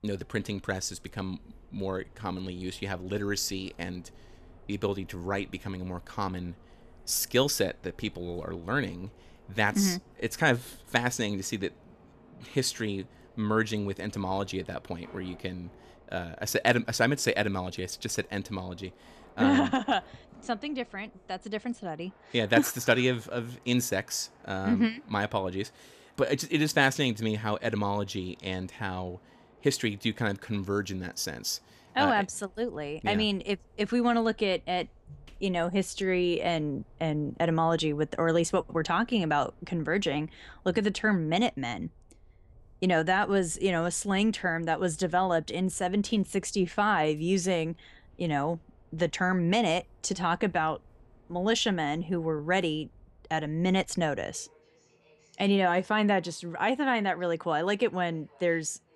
know the printing press has become more commonly used you have literacy and the ability to write becoming a more common skill set that people are learning that's mm-hmm. it's kind of fascinating to see that history merging with entomology at that point where you can uh i said etom- i meant to say etymology i just said entomology um, something different that's a different study yeah that's the study of of insects um, mm-hmm. my apologies but it, it is fascinating to me how etymology and how history do kind of converge in that sense uh, oh, absolutely. Yeah. I mean, if if we want to look at at you know history and and etymology with, or at least what we're talking about converging, look at the term minutemen. You know that was you know a slang term that was developed in 1765 using you know the term minute to talk about militiamen who were ready at a minute's notice. And you know I find that just I find that really cool. I like it when there's.